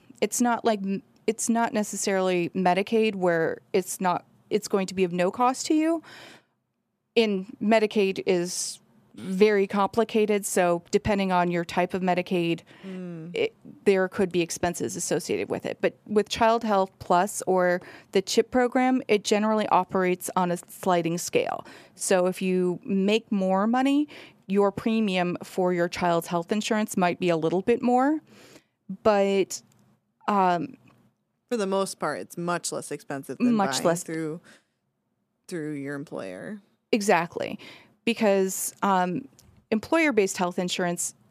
it's not like it's not necessarily Medicaid, where it's not it's going to be of no cost to you. In Medicaid is very complicated so depending on your type of medicaid mm. it, there could be expenses associated with it but with child health plus or the chip program it generally operates on a sliding scale so if you make more money your premium for your child's health insurance might be a little bit more but um, for the most part it's much less expensive than much less through, through your employer exactly because um, employer-based health insurance